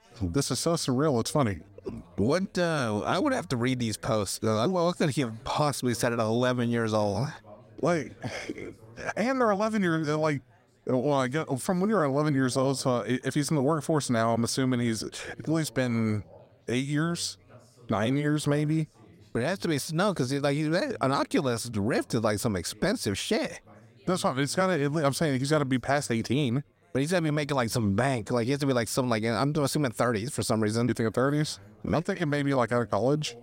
This is so surreal. It's funny. What? Uh, I would have to read these posts. Uh, well, what could he have possibly said at 11 years old? Like, and they're 11 years Like, well, I guess, from when you're 11 years old. So if he's in the workforce now, I'm assuming he's at least been eight years, nine years, maybe. But it has to be snow because, he, like, he's an Oculus drifted, like some expensive shit. That's why it's kind of. It, I'm saying he's got to be past eighteen. But he's got to be making like some bank. Like he has to be like some like I'm assuming thirties for some reason. Do you think thirties? I'm mean, I thinking maybe like out of college.